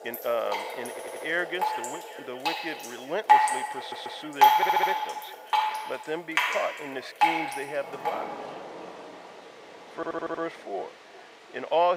In, um, in arrogance, the, wic- the wicked relentlessly pursue their victims. Let them be caught in the schemes they have devised. Verse 4. In all